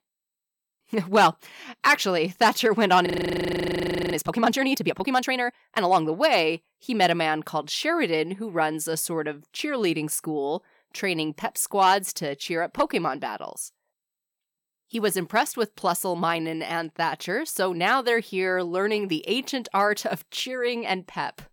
well, actually, Thatcher went on his Pokémon journey to be a Pokémon trainer, and along the way, he met a man called Sheridan who runs a sort of cheerleading school, training pep squads to cheer up Pokémon battles. He was impressed with Plussel, Minin, and Thatcher, so now they're here learning the ancient art of cheering and pep.